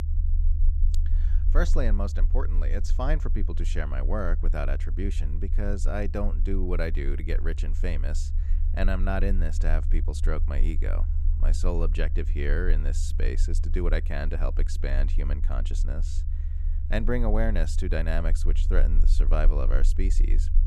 Firstly and most importantly, it's fine for people to share my work without attribution because I don't do what I do to get rich and famous, and I'm not in this to have people stroke my ego. My sole objective here in this space is to do what I can to help expand human consciousness and bring awareness to dynamics which threaten the survival of our species,